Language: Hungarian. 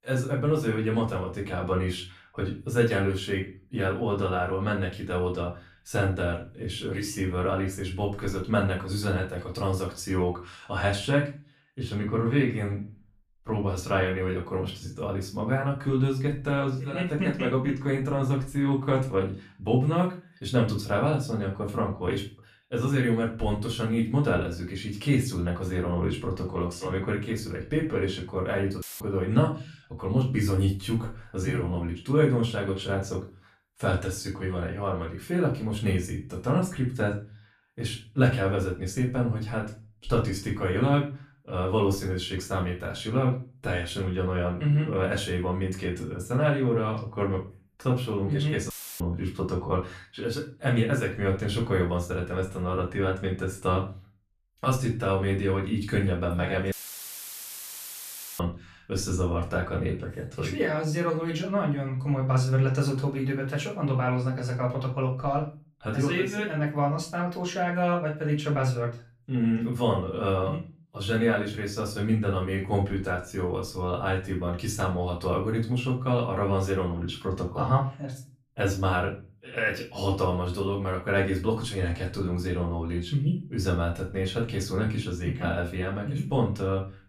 ez, ebben az a hogy a matematikában is, hogy az egyenlőség jel oldaláról mennek ide-oda sender és receiver, Alice és Bob között mennek az üzenetek, a tranzakciók, a hessek, és amikor végén próbálsz rájönni, hogy akkor most az itt Alice magának küldözgette az üzeneteket, meg a bitcoin tranzakciókat, vagy Bobnak, és nem tudsz rá válaszolni, akkor Franco. És ez azért jó, mert pontosan így modellezzük, és így készülnek az Aeronolics protokollok. Szóval amikor készül egy paper, és akkor eljutottunk oda, hogy na, akkor most bizonyítjuk az Aeronolics tulajdonságot, srácok, feltesszük, hogy van egy harmadik fél, aki most nézi itt a transzkriptet, és le kell vezetni szépen, hogy hát statisztikailag, valószínűség számításilag, teljesen ugyanolyan uh-huh. esély van mindkét szenárióra, akkor meg uh-huh. és kész az Elon protokoll és protokoll. Ezek miatt én sokkal jobban szeretem ezt a narratívát, mint ezt a azt hitte a média, hogy így könnyebben Háját, megemészthető jobban összezavarták a népeket. És hogy... az Zero Knowledge, nagyon komoly buzzword lett az utóbbi időben, tehát sokan dobálóznak ezek a protokollokkal. Hát Ez éve... Ennek van használhatósága, vagy pedig csak buzzword? Mm, van. Mm. A zseniális része az, hogy minden, ami komputációval, szóval IT-ban kiszámolható algoritmusokkal, arra van Zero is protokoll. Ez már... Egy hatalmas dolog, mert akkor egész ilyeneket tudunk Zero Knowledge mm-hmm. üzemeltetni, és hát készülnek is az EKLVM-ek, mm-hmm. és mm-hmm. pont a